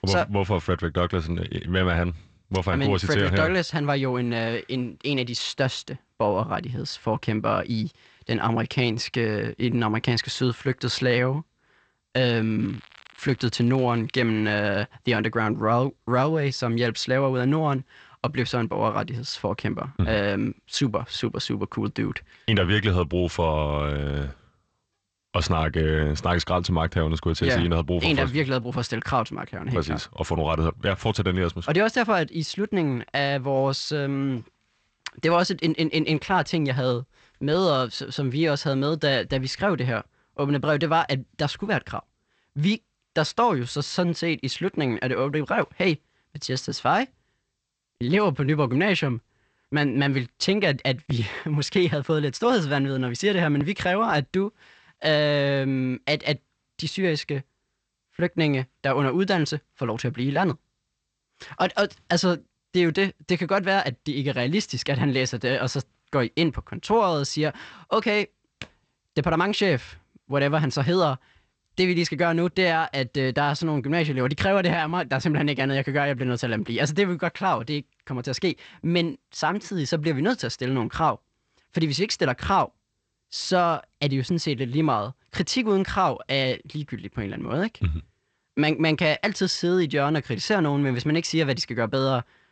Så... hvorfor Frederick Douglass? Hvem er han? Hvorfor Amen, han Frederick Douglass, han var jo en, en en af de største borgerrettighedsforkæmpere i den amerikanske i den amerikanske syd slave. Øhm, flygtede til norden gennem uh, the underground railway, som hjalp slaver ud af norden og blev så en borgerrettighedsforkæmper. Mm. Øhm, super super super cool dude. En der virkelig havde brug for øh og snakke, øh, snakke skrald til magthaverne, skulle jeg til at yeah. sige, en, der havde brug for... En, der virkelig havde brug for at stille krav til magthaverne, Præcis, klart. og få nogle rettigheder. Ja, fortsæt den lige, Asmus. Og det er også derfor, at i slutningen af vores... Øhm, det var også et, en, en, en klar ting, jeg havde med, og som vi også havde med, da, da vi skrev det her åbne brev, det var, at der skulle være et krav. Vi, der står jo så sådan set i slutningen af det åbne brev, hey, Mathias Tesfaye, vi lever på Nyborg Gymnasium, men man vil tænke, at, at vi måske havde fået lidt ved, når vi siger det her, men vi kræver, at du Uh, at at de syriske flygtninge, der er under uddannelse, får lov til at blive i landet. Og, og altså, det, er jo det. det kan godt være, at det ikke er realistisk, at han læser det, og så går I ind på kontoret og siger, okay, departementchef, whatever han så hedder, det vi lige skal gøre nu, det er, at uh, der er sådan nogle gymnasieelever, de kræver det her af mig, der er simpelthen ikke andet, jeg kan gøre, jeg bliver nødt til at lade dem blive. Altså det er vi godt klar over, det kommer til at ske. Men samtidig så bliver vi nødt til at stille nogle krav. Fordi hvis vi ikke stiller krav, så er det jo sådan set lidt lige meget. Kritik uden krav er ligegyldigt på en eller anden måde, ikke? Mm-hmm. Man, man kan altid sidde i hjørnet og kritisere nogen, men hvis man ikke siger, hvad de skal gøre bedre,